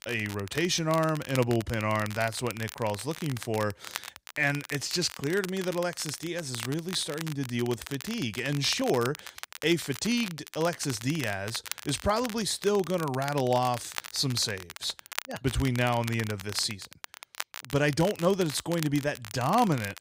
a rotation arm and a bullpen arm. That's what Nick Crawls looking for, and it's just clear to me that Alexis Diaz is really starting to deal with fatigue. And sure, a fatigued Alexis Diaz is probably still going to rattle off some saves yeah. between now and the end of this season. But I don't know that it's going to be that dominant